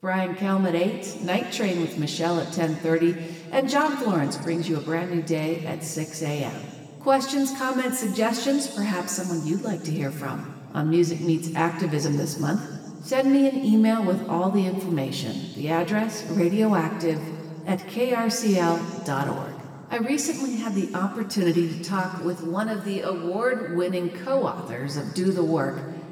Brian Kelm at 8. Night Train with Michelle at 10.30. And John Florence brings you a brand new day at 6 a.m. Questions, comments, suggestions? Perhaps someone you'd like to hear from. On Music Meets Activism this month. Send me an email with all the information. The address radioactive at krcl.org. I recently had the opportunity to talk with one of the award winning co authors of Do the Work,